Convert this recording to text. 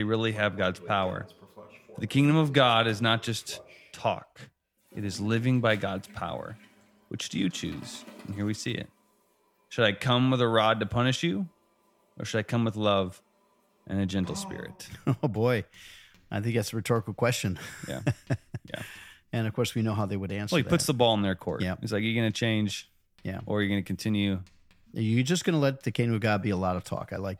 really have God's power. For the kingdom of God is not just talk, it is living by God's power. Which do you choose? And here we see it. Should I come with a rod to punish you? Or should I come with love and a gentle spirit? Oh boy. I think that's a rhetorical question. Yeah. Yeah. And of course, we know how they would answer. Well, He that. puts the ball in their court. Yeah, he's like, "You're going to change, yeah, or you're going to continue. You're just going to let the kingdom of God be a lot of talk." I